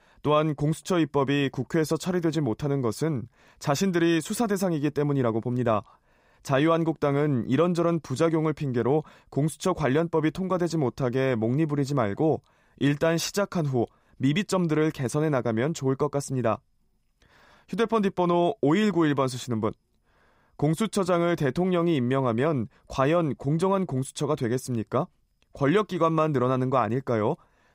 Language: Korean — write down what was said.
또한 공수처 입법이 국회에서 처리되지 못하는 것은 자신들이 수사 대상이기 때문이라고 봅니다. 자유한국당은 이런저런 부작용을 핑계로 공수처 관련 법이 통과되지 못하게 목니부리지 말고 일단 시작한 후 미비점들을 개선해 나가면 좋을 것 같습니다. 휴대폰 뒷번호 5191번 쓰시는 분 공수처장을 대통령이 임명하면 과연 공정한 공수처가 되겠습니까? 권력 기관만 늘어나는 거 아닐까요?